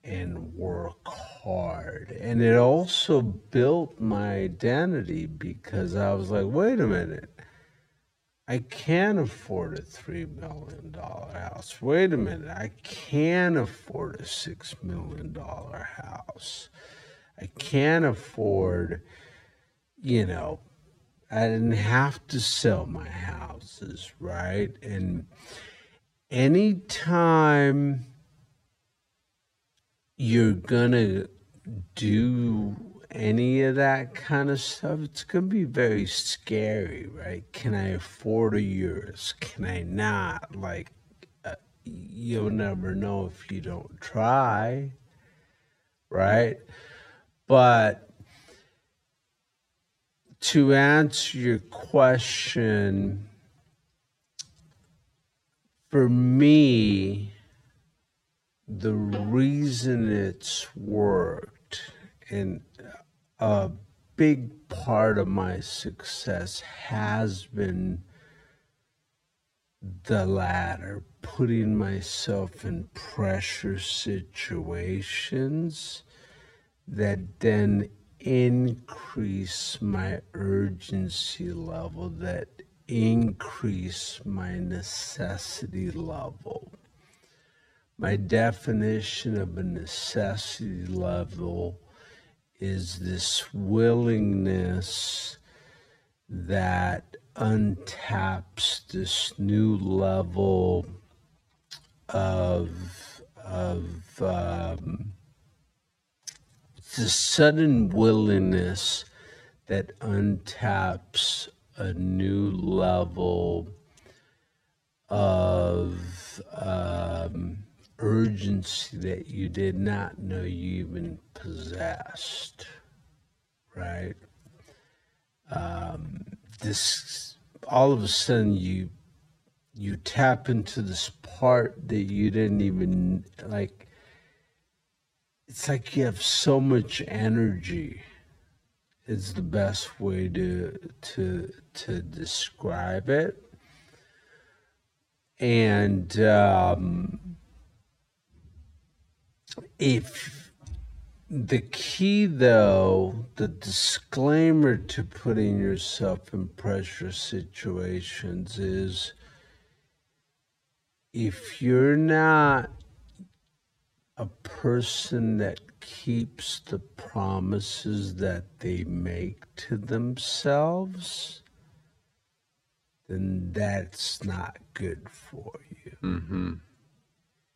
and work hard. And it also built my identity because I was like, wait a minute, I can't afford a $3 million house. Wait a minute, I can afford a six million dollar house. I can't afford, you know, I didn't have to sell my houses, right? And anytime you're gonna do any of that kind of stuff, it's gonna be very scary, right? Can I afford a yours? Can I not? Like you'll never know if you don't try, right? But to answer your question, for me, the reason it's worked, and a big part of my success has been the latter, putting myself in pressure situations that then increase my urgency level, that increase my necessity level. My definition of a necessity level is this willingness that untaps this new level of. of um, it's a sudden willingness that untaps a new level of um, urgency that you did not know you even possessed, right? Um, this all of a sudden you you tap into this part that you didn't even like. It's like you have so much energy. It's the best way to to to describe it. And um, if the key though, the disclaimer to putting yourself in pressure situations is, if you're not. A person that keeps the promises that they make to themselves, then that's not good for you. Mm-hmm.